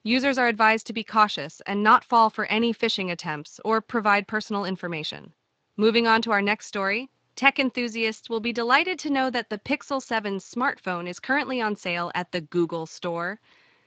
Users are advised to be cautious and not fall for any phishing attempts or provide personal information. Moving on to our next story. Tech enthusiasts will be delighted to know that the Pixel 7 smartphone is currently on sale at the Google Store.